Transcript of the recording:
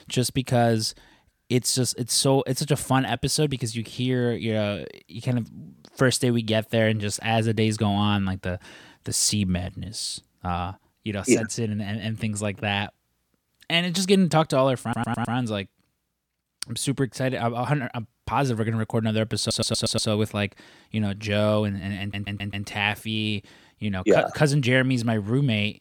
just because it's just it's so it's such a fun episode because you hear you know you kind of first day we get there and just as the days go on like the the sea madness uh you know sets yeah. in and, and and things like that and it's just getting to talk to all our friends like i'm super excited I'm, I'm positive we're gonna record another episode with like you know joe and and, and taffy you know yeah. co- cousin jeremy's my roommate